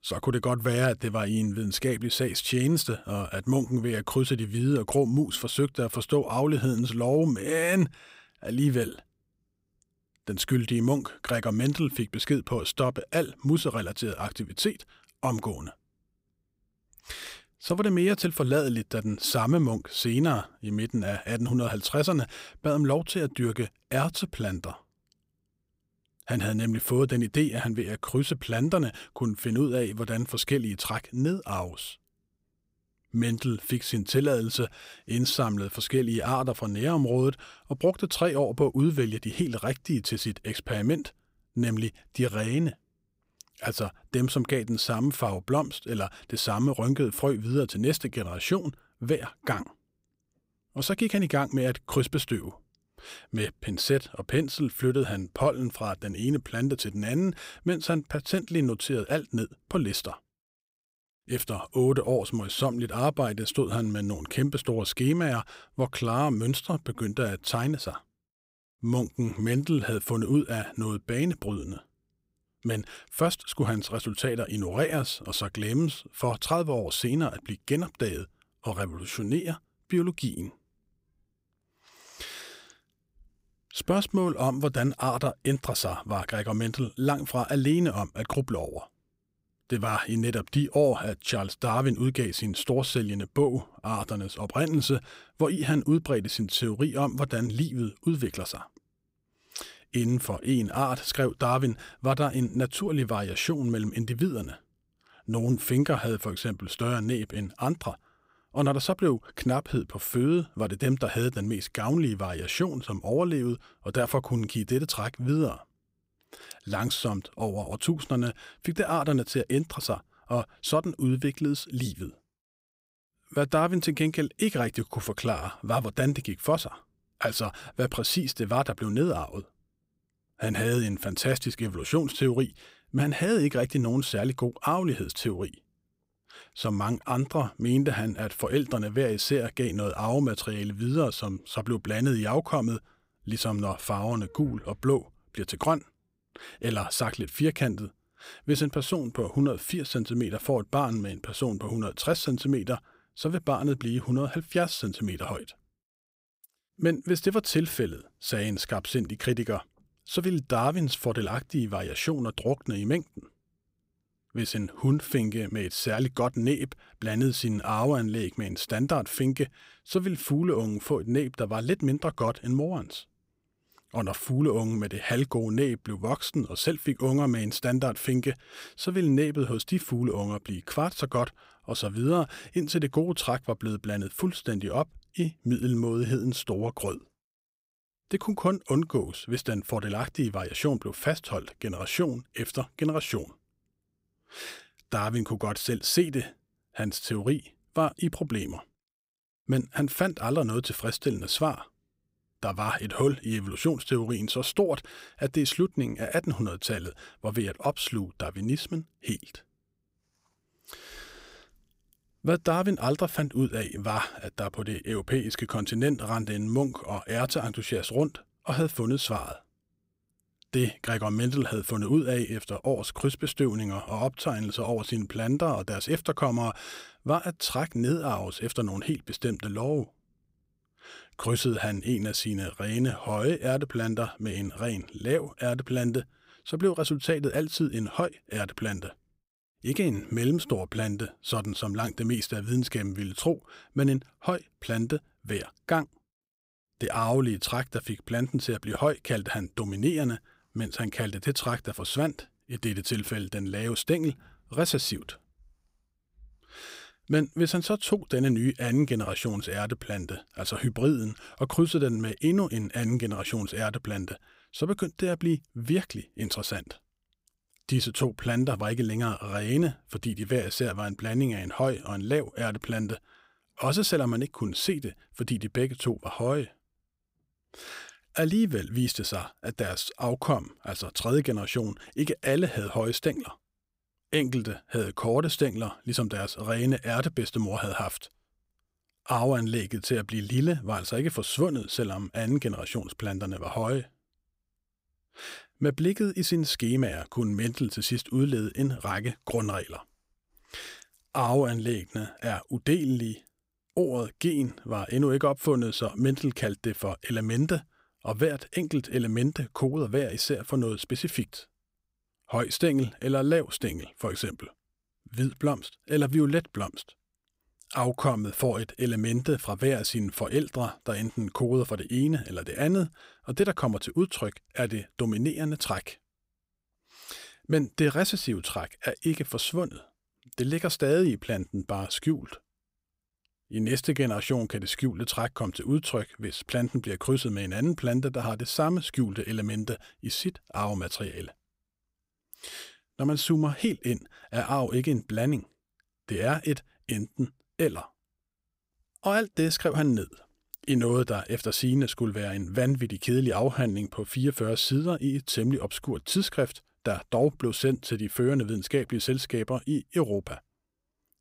Så kunne det godt være, at det var i en videnskabelig sags tjeneste, og at munken ved at krydse de hvide og grå mus forsøgte at forstå aflighedens lov, men alligevel... Den skyldige munk Gregor Mendel fik besked på at stoppe al musserelateret aktivitet omgående. Så var det mere til forladeligt, da den samme munk senere i midten af 1850'erne bad om lov til at dyrke ærteplanter. Han havde nemlig fået den idé, at han ved at krydse planterne kunne finde ud af, hvordan forskellige træk nedarves. Mendel fik sin tilladelse, indsamlede forskellige arter fra nærområdet og brugte tre år på at udvælge de helt rigtige til sit eksperiment, nemlig de rene. Altså dem, som gav den samme farve blomst eller det samme rynkede frø videre til næste generation hver gang. Og så gik han i gang med at krydsbestøve. Med pincet og pensel flyttede han pollen fra den ene plante til den anden, mens han patentligt noterede alt ned på lister. Efter otte års møjsommeligt arbejde stod han med nogle kæmpestore skemaer, hvor klare mønstre begyndte at tegne sig. Munken Mendel havde fundet ud af noget banebrydende. Men først skulle hans resultater ignoreres og så glemmes for 30 år senere at blive genopdaget og revolutionere biologien. Spørgsmål om, hvordan arter ændrer sig, var Gregor Mendel langt fra alene om at gruble over. Det var i netop de år, at Charles Darwin udgav sin storsælgende bog Arternes oprindelse, hvor i han udbredte sin teori om, hvordan livet udvikler sig. Inden for en art, skrev Darwin, var der en naturlig variation mellem individerne. Nogle fingre havde for eksempel større næb end andre, og når der så blev knaphed på føde, var det dem, der havde den mest gavnlige variation, som overlevede og derfor kunne give dette træk videre. Langsomt over årtusinderne fik det arterne til at ændre sig, og sådan udvikledes livet. Hvad Darwin til gengæld ikke rigtig kunne forklare, var hvordan det gik for sig. Altså, hvad præcis det var, der blev nedarvet. Han havde en fantastisk evolutionsteori, men han havde ikke rigtig nogen særlig god arvelighedsteori. Som mange andre mente han, at forældrene hver især gav noget arvemateriale videre, som så blev blandet i afkommet, ligesom når farverne gul og blå bliver til grøn, eller sagt lidt firkantet. Hvis en person på 180 cm får et barn med en person på 160 cm, så vil barnet blive 170 cm højt. Men hvis det var tilfældet, sagde en skarpsindig kritiker, så ville Darwins fordelagtige variationer drukne i mængden. Hvis en hundfinke med et særligt godt næb blandede sin arveanlæg med en standardfinke, så ville fugleungen få et næb, der var lidt mindre godt end morens. Og når fugleunge med det halvgode næb blev voksen og selv fik unger med en standard finke, så ville næbet hos de fugleunger blive kvart så godt og så videre, indtil det gode træk var blevet blandet fuldstændig op i middelmodighedens store grød. Det kunne kun undgås, hvis den fordelagtige variation blev fastholdt generation efter generation. Darwin kunne godt selv se det. Hans teori var i problemer. Men han fandt aldrig noget tilfredsstillende svar der var et hul i evolutionsteorien så stort, at det i slutningen af 1800-tallet var ved at opsluge darwinismen helt. Hvad Darwin aldrig fandt ud af, var, at der på det europæiske kontinent rendte en munk og ærteentusiast rundt og havde fundet svaret. Det Gregor Mendel havde fundet ud af efter års krydsbestøvninger og optegnelser over sine planter og deres efterkommere, var at træk nedarves efter nogle helt bestemte love Krydsede han en af sine rene høje ærteplanter med en ren lav ærteplante, så blev resultatet altid en høj ærteplante. Ikke en mellemstor plante, sådan som langt det meste af videnskaben ville tro, men en høj plante hver gang. Det arvelige træk, der fik planten til at blive høj, kaldte han dominerende, mens han kaldte det træk, der forsvandt, i dette tilfælde den lave stengel, recessivt. Men hvis han så tog denne nye anden generations ærteplante, altså hybriden, og krydsede den med endnu en anden generations ærteplante, så begyndte det at blive virkelig interessant. Disse to planter var ikke længere rene, fordi de hver især var en blanding af en høj og en lav ærteplante, også selvom man ikke kunne se det, fordi de begge to var høje. Alligevel viste sig, at deres afkom, altså tredje generation, ikke alle havde høje stængler, Enkelte havde korte stængler, ligesom deres rene ærtebestemor havde haft. Arveanlægget til at blive lille var altså ikke forsvundet, selvom anden generationsplanterne var høje. Med blikket i sine skemaer kunne Mendel til sidst udlede en række grundregler. Arveanlæggene er uddelige. Ordet gen var endnu ikke opfundet, så Mendel kaldte det for elemente, og hvert enkelt elemente koder hver især for noget specifikt, Høj eller lav stengel, for eksempel. Hvid blomst eller violet blomst. Afkommet får et elemente fra hver af sine forældre, der enten koder for det ene eller det andet, og det, der kommer til udtryk, er det dominerende træk. Men det recessive træk er ikke forsvundet. Det ligger stadig i planten, bare skjult. I næste generation kan det skjulte træk komme til udtryk, hvis planten bliver krydset med en anden plante, der har det samme skjulte elemente i sit arvemateriale. Når man zoomer helt ind, er arv ikke en blanding. Det er et enten eller. Og alt det skrev han ned. I noget, der efter sigende skulle være en vanvittig kedelig afhandling på 44 sider i et temmelig obskurt tidsskrift, der dog blev sendt til de førende videnskabelige selskaber i Europa.